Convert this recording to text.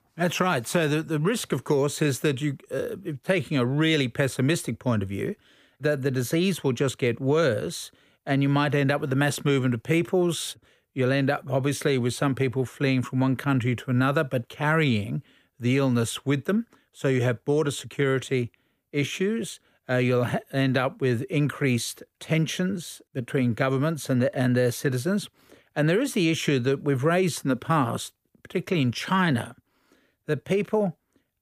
right. So the the risk, of course, is that you, uh, taking a really pessimistic point of view, that the disease will just get worse, and you might end up with a mass movement of peoples. You'll end up obviously with some people fleeing from one country to another, but carrying the illness with them. So you have border security issues. Uh, you'll ha- end up with increased tensions between governments and, the, and their citizens. And there is the issue that we've raised in the past, particularly in China, that people